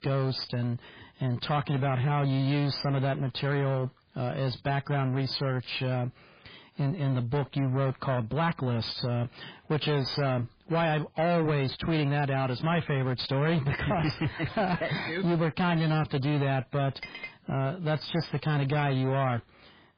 Ghost, and, and talking about how you use some of that material uh, as background research uh, in, in the book you wrote called Blacklist, uh, which is uh, why I'm always tweeting that out as my favorite story because you were kind enough to do that. But uh, that's just the kind of guy you are.